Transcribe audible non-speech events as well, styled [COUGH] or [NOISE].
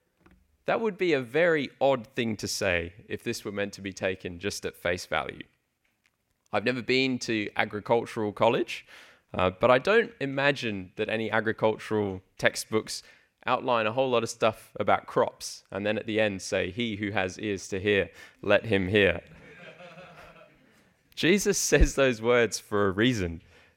That would be a very odd thing to say if this were meant to be taken just at face value. I've never been to agricultural college. Uh, but I don't imagine that any agricultural textbooks outline a whole lot of stuff about crops and then at the end say, He who has ears to hear, let him hear. [LAUGHS] Jesus says those words for a reason.